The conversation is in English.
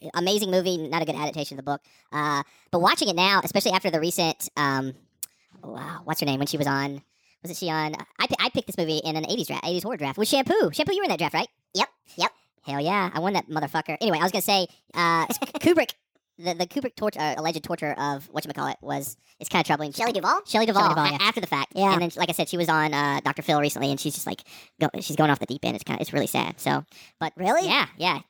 amazing movie, not a good adaptation of the book. Uh, but watching it now, especially after the recent, wow, um, what's her name when she was on was it she on I, pi- I picked this movie in an 80s draft, eighties horror draft with shampoo shampoo you were in that draft right yep yep hell yeah i won that motherfucker anyway i was gonna say uh, kubrick the, the kubrick tort- or alleged torture of what you might call it was it's kind of troubling shelley, she- duvall? shelley duvall shelley duvall ha- yeah. after the fact yeah and then like i said she was on uh, dr phil recently and she's just like go- she's going off the deep end it's kind of it's really sad so but really yeah yeah